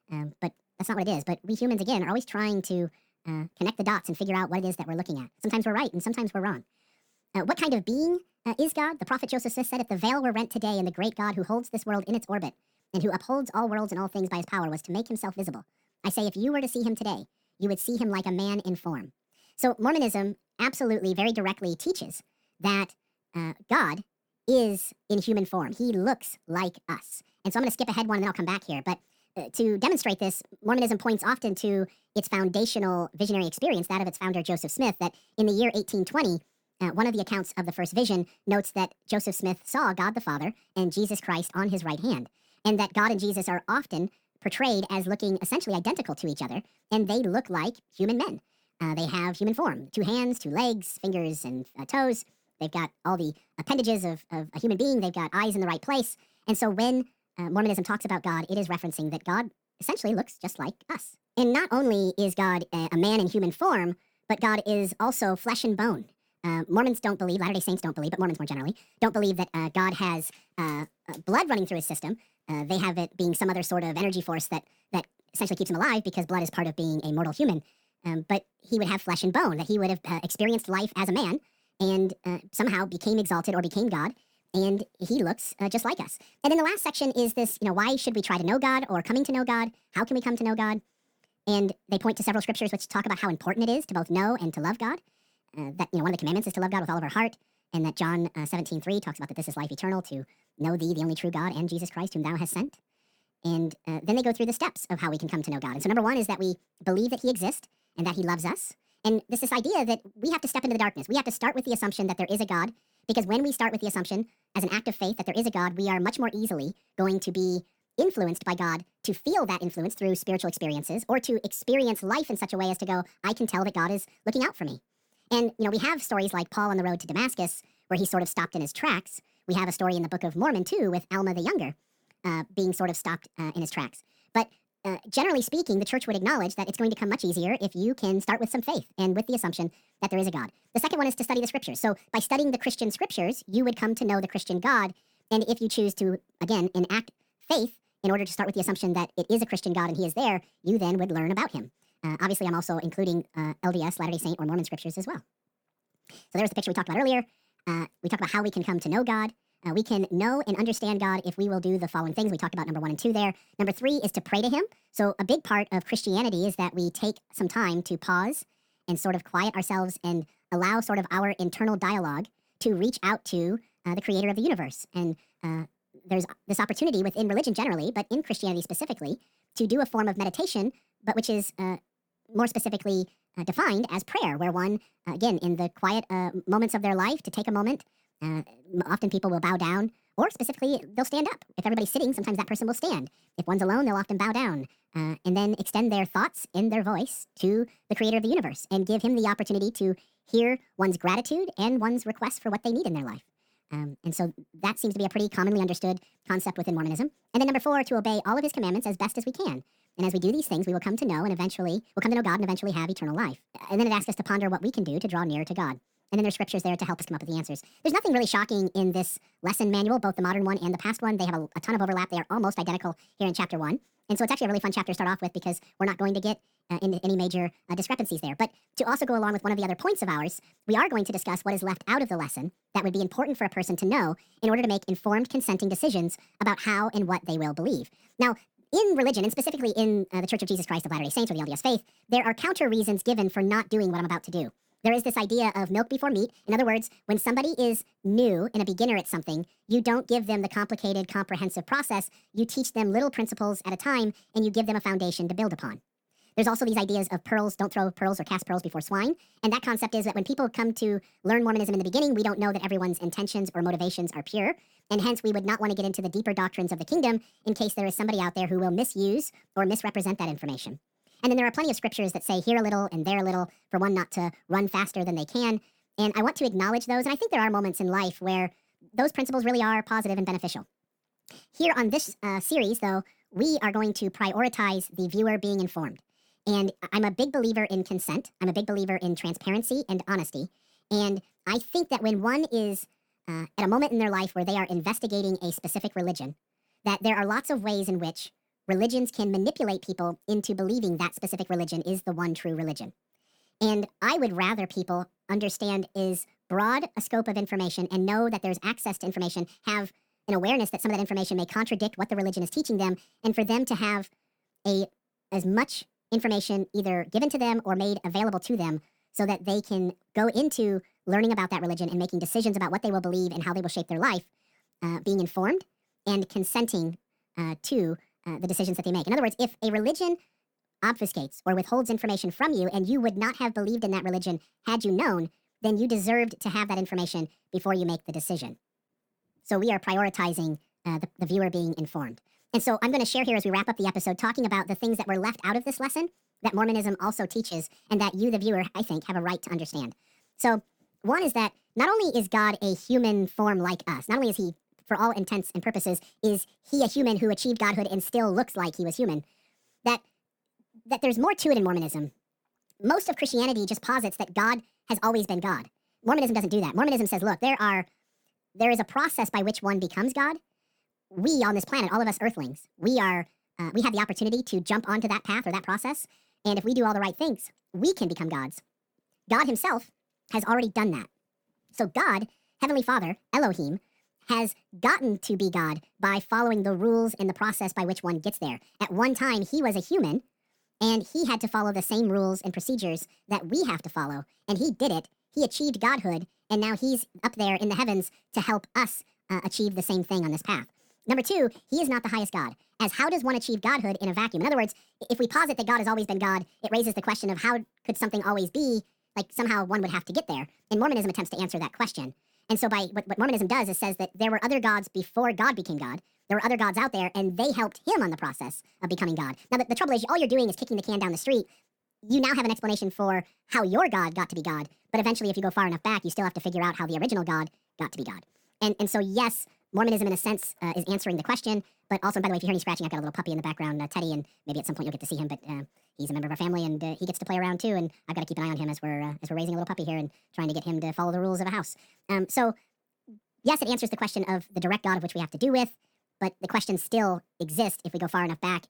Um, but that's not what it is. But we humans again, are always trying to, uh, connect the dots and figure out what it is that we're looking at. Sometimes we're right and sometimes we're wrong. Uh, what kind of being uh, is God? The prophet Joseph Smith said, If the veil were rent today and the great God who holds this world in its orbit and who upholds all worlds and all things by his power was to make himself visible, I say, if you were to see him today, you would see him like a man in form. So, Mormonism. Absolutely, very directly teaches that uh, God is in human form. He looks like us. And so I'm going to skip ahead one and then I'll come back here. But uh, to demonstrate this, Mormonism points often to its foundational visionary experience, that of its founder, Joseph Smith, that in the year 1820, uh, one of the accounts of the first vision. Notes that Joseph Smith saw God the Father and Jesus Christ on his right hand, and that God and Jesus are often portrayed as looking essentially identical to each other, and they look like human men. Uh, they have human form, two hands, two legs, fingers, and uh, toes. They've got all the appendages of, of a human being, they've got eyes in the right place. And so when uh, Mormonism talks about God, it is referencing that God essentially looks just like us. And not only is God a man in human form, but God is also flesh and bone. Uh, Mormons don't believe, Latter day Saints don't believe, but Mormons more generally don't believe that uh, God has uh, blood running through his system. Uh, they have it being some other sort of energy force that that essentially keeps him alive because blood is part of being a mortal human. Um, but he would have flesh and bone, that he would have uh, experienced life as a man and uh, somehow became exalted or became God. and he looks uh, just like us. And then the last section is this, you know, why should we try to know God or coming to know God? How can we come to know God? And they point to several scriptures which talk about how important it is to both know and to love God. Uh, that, you know, one of the commandments is to love God with all of our heart. And that John uh, 17, 3 talks about that this is life eternal to know thee, the only true God, and Jesus Christ, whom thou hast sent. And uh, then they go through the steps of how we can come to know God. And so, number one is that we believe that he exists. And that he loves us. And this, this idea that we have to step into the darkness. We have to start with the assumption that there is a God, because when we start with the assumption as an act of faith that there is a God, we are much more easily going to be influenced by God to feel that influence through spiritual experiences or to experience life in such a way as to go, I can tell that God is looking out for me. And you know we have stories like Paul on the road to Damascus, where he sort of stopped in his tracks. We have a story in the Book of Mormon too with Alma the Younger uh, being sort of stopped uh, in his tracks. But uh, generally speaking, the church would acknowledge that it's going to come much easier if you can start with some faith and with the assumption that there is a God. The second one is to study the scriptures. So, by studying the Christian scriptures, you would come to know the Christian God. And if you choose to, again, enact faith in order to start with the assumption that it is a Christian God and He is there, you then would learn about Him. Uh, obviously, I'm also including uh, LDS, Latter day Saint, or Mormon scriptures as well. So, there was the picture we talked about earlier. Uh, we talk about how we can come to know God. Uh, we can know and understand God if we will do the following things. We talked about number one and two there. Number three is to pray to Him. So, a big part of Christianity is that we take some time to pause and sort of quiet ourselves and allow sort of our internal dialogue to reach out to uh, the creator of the universe. And, uh, there's this opportunity within religion generally, but in Christianity specifically, to do a form of meditation, but which is uh, more specifically uh, defined as prayer, where one, uh, again, in the quiet uh, moments of their life, to take a moment. Uh, often people will bow down, or specifically, they'll stand up. If everybody's sitting, sometimes that person will stand. If one's alone, they'll often bow down uh, and then extend their thoughts and their voice to the creator of the universe and give him the opportunity to hear one's gratitude and one's requests for what they need in their life. Um, and so that seems to be a pretty commonly understood concept within Mormonism. And then, number four, to obey all of his commandments as best as we can. And as we do these things, we will come to know and eventually, we'll come to know God and eventually have eternal life. And then it asks us to ponder what we can do to draw nearer to God. And then there are scriptures there to help us come up with the answers. There's nothing really shocking in this lesson manual, both the modern one and the past one. They have a, a ton of overlap. They are almost identical here in chapter one. And so it's actually a really fun chapter to start off with because we're not going to get uh, into any major. Uh, discrepancies there. But to also go along with one of the other points of ours, we are going to discuss what is left out of the lesson that would be important for a person to know in order to make informed consenting decisions about how and what they will believe. Now, in religion, and specifically in uh, the Church of Jesus Christ of Latter day Saints or the LDS faith, there are counter reasons given for not doing what I'm about to do. There is this idea of milk before meat. In other words, when somebody is new and a beginner at something, you don't give them the complicated, comprehensive process. You teach them little principles at a time and you give them a foundation to build upon. There's also these ideas of pearls, don't throw pearls or cast pearls before swine. And that concept is that when people come to Learn Mormonism in the beginning, we don't know that everyone's intentions or motivations are pure. And hence, we would not want to get into the deeper doctrines of the kingdom in case there is somebody out there who will misuse or misrepresent that information. And then there are plenty of scriptures that say here a little and there a little for one not to run faster than they can. And I want to acknowledge those. And I think there are moments in life where. Those principles really are positive and beneficial. Here on this uh, series, though, we are going to prioritize the viewer being informed. And I'm a big believer in consent, I'm a big believer in transparency and honesty. And I think that when one is uh, at a moment in their life where they are investigating a specific religion, that there are lots of ways in which religions can manipulate people into believing that specific religion is the one true religion and i would rather people understand is broad a scope of information and know that there's access to information have an awareness that some of that information may contradict what the religion is teaching them and for them to have a as much information either given to them or made available to them so that they can go into learning about that religion and making decisions about what they will believe and how they will shape their life, uh, being informed and consenting uh, to uh, the decisions that they make. In other words, if a religion Obfuscates or withholds information from you, and you would not have believed in that religion had you known, then you deserved to have that information before you make the decision. So we are prioritizing uh the, the viewer being informed. And so I'm gonna share here as we wrap up the episode, talking about the things that were left out of this lesson that Mormonism also teaches and that you the viewer i think have a right to understand. So one is that not only is god a human form like us, not only is he for all intents and purposes is he a human who achieved godhood and still looks like he was human that that there's more to it in mormonism. Most of christianity just posits that god has always been god. Mormonism doesn't do that. Mormonism says, "Look, there are, there is a process by which one becomes God. We on this planet, all of us earthlings, we are, uh, we have the opportunity to jump onto that path or that process, and if we do all the right things, we can become gods. God Himself has already done that. So God, Heavenly Father, Elohim." Has gotten to be God by following the rules and the process by which one gets there. At one time, he was a human and he had to follow the same rules and procedures that we have to follow. And he did it, he achieved godhood, and now he's up there in the heavens to help us uh, achieve the same thing on this path. Number 2, he is not the highest god as how does one achieve godhood in a vacuum? In other words, if we posit that god has always been god, it raises the question of how could something always be like somehow one would have to get there, and Mormonism attempts to answer that question. And so by what what Mormonism does is says that there were other gods before god became god. There were other gods out there and they helped him on the process. Of becoming God. Now the, the trouble is, all you're doing is kicking the can down the street. You now have an explanation for how your God got to be God, but eventually, if you go far enough back, you still have to figure out how the original God got to be God. And and so, yes, Mormonism, in a sense, uh, is answering the question. But also, and by the way, if you hear any scratching, I've got a little puppy in the background, uh, Teddy, and maybe at some point you'll get to see him. But uh, he's a member of our family and uh, he gets to play around too and i've got to keep an eye on him as we're uh, as we're raising a little puppy here and trying to get him to follow the rules of a house um so yes it answers the question of the direct god of which we have to do with but the questions still exist if we go far enough back